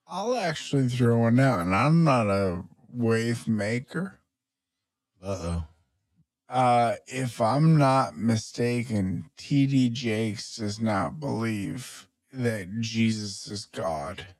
I'll actually throw one out, and I'm not a wave maker. Uh-oh. Uh oh. If I'm not mistaken, T.D. Jakes does not believe that Jesus is God.